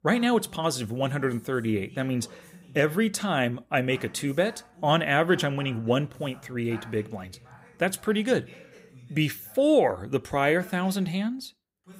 right now it's positive one hundred and thirty eight. That means. Every time I make a two bet, on average, I'm winning 1.38 big blinds. That's pretty good. Before the prior thousand hands,